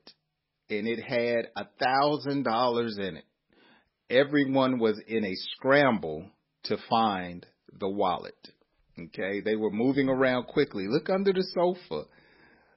and it had a thousand dollars in it. Everyone was in a scramble to find the wallet. Okay. They were moving around quickly. Look under the sofa.